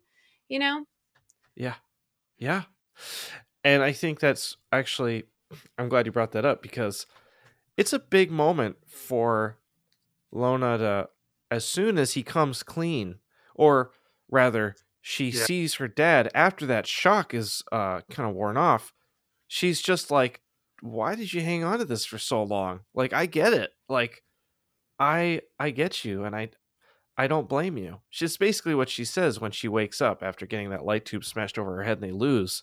you know? Yeah. Yeah. And I think that's actually, I'm glad you brought that up because it's a big moment for Lona to, as soon as he comes clean, or rather she yeah. sees her dad after that shock is uh, kind of worn off she's just like why did you hang on to this for so long like i get it like i i get you and i i don't blame you she's basically what she says when she wakes up after getting that light tube smashed over her head and they lose